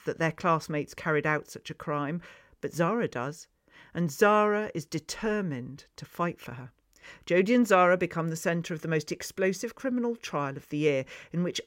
that their classmates carried out such a crime, but Zara does. And Zara is determined to fight for her. Jodie and Zara become the centre of the most explosive criminal trial of the year, in which